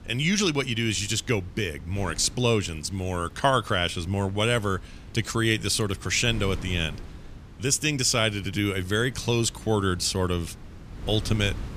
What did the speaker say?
and usually what you do is you just go big, more explosions, more car crashes, more whatever to create this sort of crescendo at the end. This thing decided to do a very close quartered sort of ultimate